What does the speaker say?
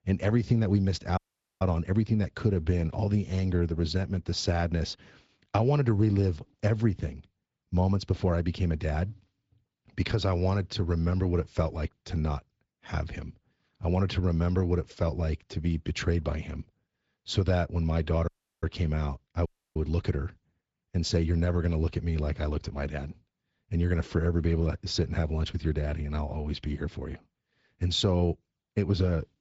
And everything that we missed out on, everything that could have been, all the anger, the resentment, the sadness. I wanted to relive everything moments before I became a dad because I wanted to remember what it felt like to not have him. I wanted to remember what it felt like to be betrayed by him so that when my daughter came out, I would look at her and say, You're never going to look at me like I looked at my dad. And you're going to forever be able to sit and have lunch with your daddy, and I'll always be here for you. And so, it was a